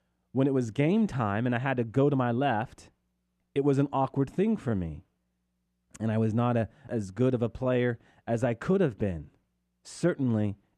when it was game time and I had to go to my left, it was an awkward thing for me. And I was not a, as good of a player as I could have been, certainly